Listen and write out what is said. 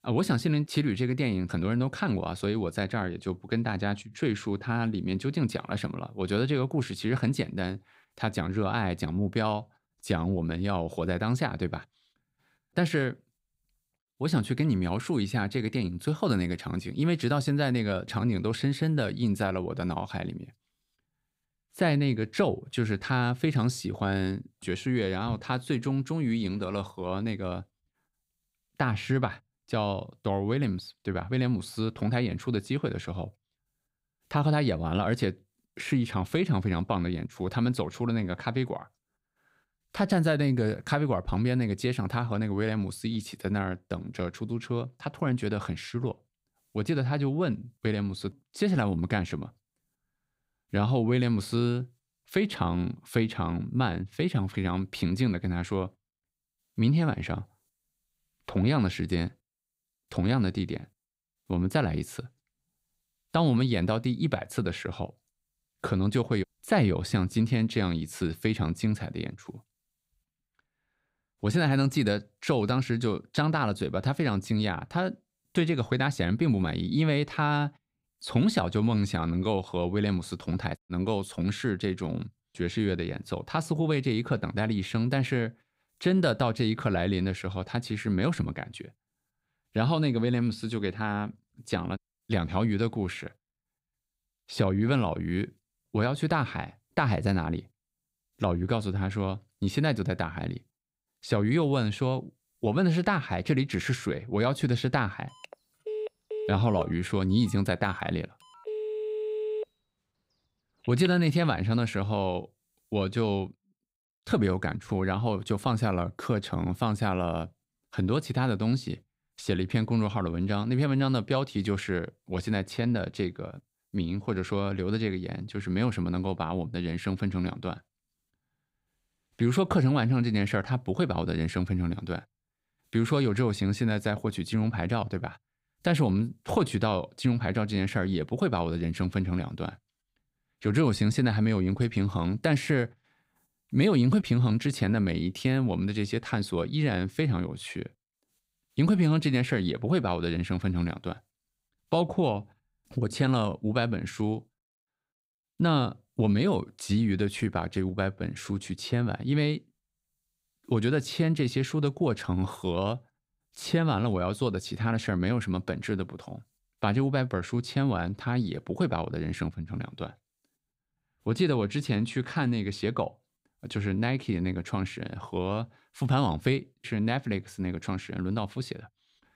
呃，我想《心灵奇旅》这个电影很多人都看过啊，所以我在这儿也就不跟大家去赘述它里面究竟讲了什么了。我觉得这个故事其实很简单，它讲热爱，讲目标，讲我们要活在当下，对吧？但是我想去跟你描述一下这个电影最后的那个场景，因为直到现在那个场景都深深的印在了我的脑海里面。在那个咒，就是他非常喜欢爵士乐，然后他最终终于赢得了和那个大师吧。叫 Dor Williams，对吧？威廉姆斯同台演出的机会的时候，他和他演完了，而且是一场非常非常棒的演出。他们走出了那个咖啡馆，他站在那个咖啡馆旁边那个街上，他和那个威廉姆斯一起在那儿等着出租车。他突然觉得很失落。我记得他就问威廉姆斯：“接下来我们干什么？”然后威廉姆斯非常非常慢、非常非常平静的跟他说：“明天晚上同样的时间。”同样的地点，我们再来一次。当我们演到第一百次的时候，可能就会有再有像今天这样一次非常精彩的演出。我现在还能记得，皱当时就张大了嘴巴，他非常惊讶，他对这个回答显然并不满意，因为他从小就梦想能够和威廉姆斯同台，能够从事这种爵士乐的演奏。他似乎为这一刻等待了一生，但是真的到这一刻来临的时候，他其实没有什么感觉。然后那个威廉姆斯就给他讲了两条鱼的故事。小鱼问老鱼：“我要去大海，大海在哪里？”老鱼告诉他说：“你现在就在大海里。”小鱼又问说：“我问的是大海，这里只是水，我要去的是大海。”然后老鱼说：“你已经在大海里了。”我记得那天晚上的时候，我就特别有感触，然后就放下了课程，放下了很多其他的东西。写了一篇公众号的文章，那篇文章的标题就是我现在签的这个名，或者说留的这个言，就是没有什么能够把我们的人生分成两段。比如说课程完成这件事儿，它不会把我的人生分成两段；比如说有志有行现在在获取金融牌照，对吧？但是我们获取到金融牌照这件事儿也不会把我的人生分成两段。有志有行现在还没有盈亏平衡，但是没有盈亏平衡之前的每一天，我们的这些探索依然非常有趣。盈亏平衡这件事儿也不会把我的人生分成两段，包括我签了五百本书，那我没有急于的去把这五百本书去签完，因为我觉得签这些书的过程和签完了我要做的其他的事儿没有什么本质的不同。把这五百本书签完，它也不会把我的人生分成两段。我记得我之前去看那个写狗。就是 Nike 的那个创始人和复盘网飞是 Netflix 那个创始人伦道夫写的